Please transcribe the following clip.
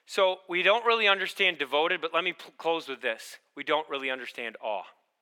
so we don't really understand devoted, but let me pl- close with this. We don't really understand awe.